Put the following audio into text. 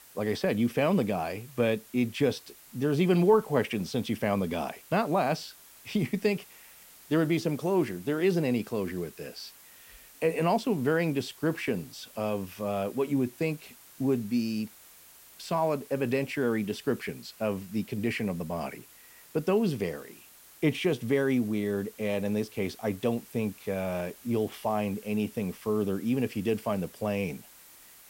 like I said, you found the guy, but it just, there's even more questions since you found the guy. Not less. You think there would be some closure. There isn't any closure with this. And, and also varying descriptions of uh, what you would think would be solid evidentiary descriptions of the condition of the body, but those vary. It's just very weird, and in this case, I don't think uh, you'll find anything further. Even if you did find the plane,